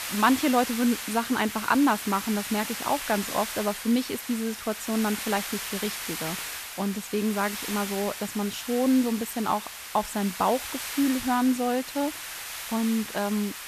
manche Leute würden Sachen einfach anders machen, das merke ich auch ganz oft, aber für mich ist diese Situation dann vielleicht nicht die richtige. Und deswegen sage ich immer so, dass man schon so ein bisschen auch auf sein Bauchgefühl hören sollte und ähm,